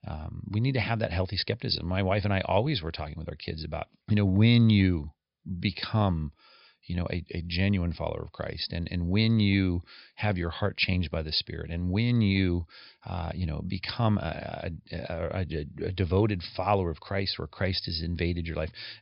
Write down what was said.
we need to have that healthy skepticism. My wife and I always were talking with our kids about, you know, when you become. You know a, a genuine follower of christ and and when you have your heart changed by the spirit and when you uh you know become a a, a, a devoted follower of christ where christ has invaded your life i